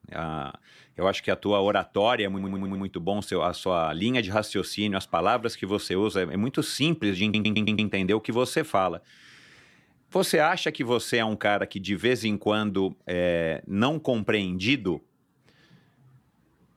Ah, eu acho que a tua oratória é muito bom, seu, a sua linha de raciocínio, as palavras que você usa é muito simples de entender o que você fala. Você acha que você é um cara que de vez em quando é não compreendido?